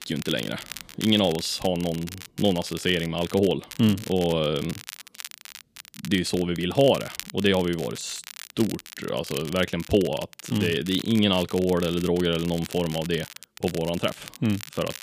ju inte längre. Ingen av oss har någon, någon associering med alkohol mm. och det är ju så vi vill ha det. Och det har vi varit stort, alltså verkligen på att mm. det, det är ingen alkohol eller droger eller någon form av det på våran träff mm. för